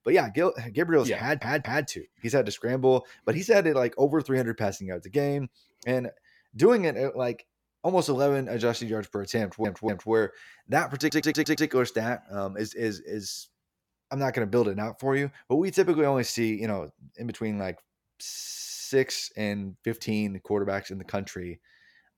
But yeah, Gil- Gabriel's yeah. had to. He's had to scramble, but he's had it like over three hundred passing yards a game, and doing it at like almost eleven adjusted yards per attempt. Where that particular stat um, is is is I'm not going to build it out for you, but we typically only see you know in between like six and fifteen quarterbacks in the country